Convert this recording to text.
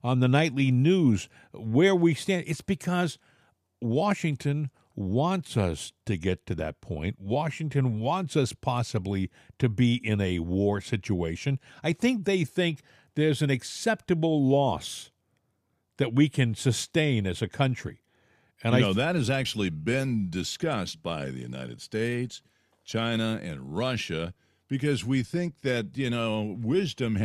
on the nightly news where we stand? It's because Washington wants us to get to that point. Washington wants us possibly to be in a war situation. I think they think there's an acceptable loss that we can sustain as a country. And I know, that has actually been discussed by the United States, China, and Russia because we think that, you know, wisdom